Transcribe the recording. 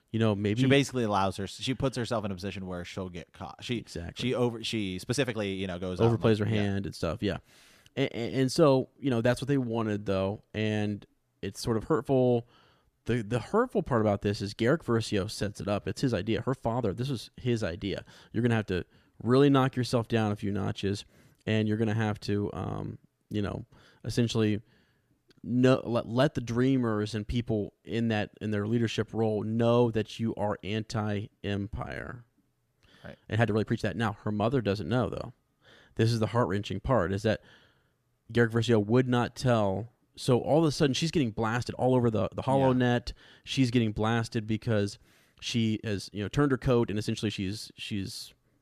You know, maybe she basically allows her she puts herself in a position where she'll get caught. She exactly. she over she specifically, you know, goes overplays like, her hand yeah. and stuff. Yeah. And, and, and so, you know, that's what they wanted though and it's sort of hurtful the hurtful part about this is garrick versio sets it up it's his idea her father this was his idea you're going to have to really knock yourself down a few notches and you're going to have to um, you know essentially know, let, let the dreamers and people in that in their leadership role know that you are anti empire right. and had to really preach that now her mother doesn't know though this is the heart-wrenching part is that garrick versio would not tell so all of a sudden she's getting blasted all over the, the Hollow Net. Yeah. She's getting blasted because she has you know turned her coat and essentially she's she's